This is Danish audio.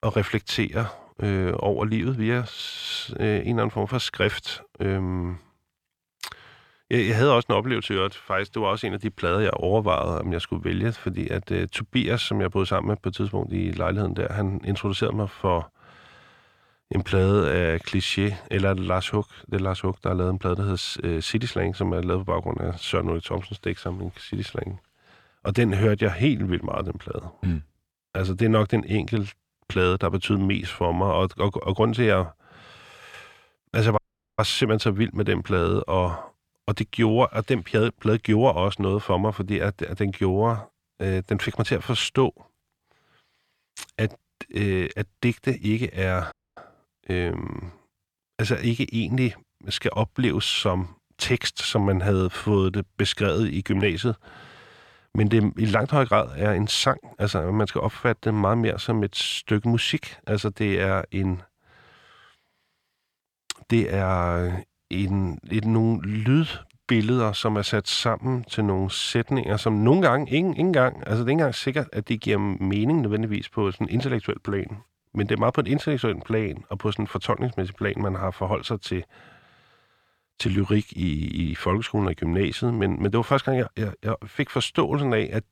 at reflektere øh, over livet via s- øh, en eller anden form for skrift. Øhm, jeg, jeg havde også en oplevelse, at faktisk det var også en af de plader, jeg overvejede, om jeg skulle vælge. Fordi at øh, Tobias, som jeg boede sammen med på et tidspunkt i lejligheden der, han introducerede mig for en plade af Cliché, eller Lars Huck. Det er Lars Huck, der har lavet en plade, der hedder City Slang, som er lavet på baggrund af Søren Ulrik Thomsens dæk sammen med City Slang. Og den hørte jeg helt vildt meget, den plade. Mm. Altså, det er nok den enkelte plade, der betyder mest for mig. Og, og, og grund til, at jeg, altså, jeg var simpelthen så vild med den plade, og, og, det gjorde, og den plade, gjorde også noget for mig, fordi at, at den, gjorde, øh, den fik mig til at forstå, at, øh, at digte ikke er Øhm, altså ikke egentlig skal opleves som tekst, som man havde fået det beskrevet i gymnasiet. Men det i langt høj grad er en sang. Altså, man skal opfatte det meget mere som et stykke musik. Altså, det er en... Det er en, et, nogle lydbilleder, som er sat sammen til nogle sætninger, som nogle gange, ingen, ingen gang, altså det er ikke engang sikkert, at det giver mening nødvendigvis på sådan en intellektuel plan men det er meget på et intellektuelt plan, og på sådan en fortolkningsmæssig plan, man har forholdt sig til, til lyrik i, i folkeskolen og i gymnasiet. Men, men, det var første gang, jeg, jeg fik forståelsen af, at